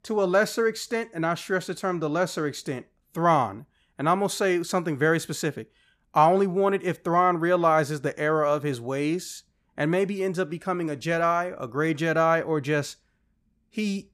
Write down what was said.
to a lesser extent, and I stress the term the lesser extent, Thrawn. And I'm going to say something very specific. I only wanted if Thron realizes the error of his ways and maybe ends up becoming a Jedi, a gray Jedi or just he